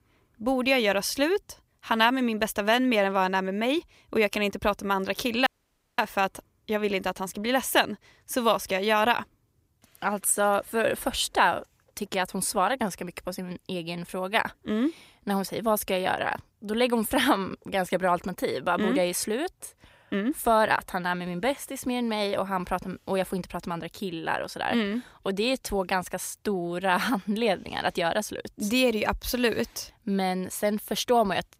Borde jag göra slut? Han är med min bästa vän mer än vad han är med mig. Och jag kan inte prata med andra killar för att jag vill inte att han ska bli ledsen. Så vad ska jag göra? Alltså, för det första tycker jag att hon svarar ganska mycket på sin egen fråga. Mm. När hon säger, vad ska jag göra? Då lägger hon fram ganska bra alternativ. Borde mm. jag göra slut? Mm. för att han är med min bästis mer än mig och, han pratar, och jag får inte prata med andra killar och sådär. Mm. Och det är två ganska stora anledningar att göra slut. Det är det ju absolut. Men sen förstår man ju att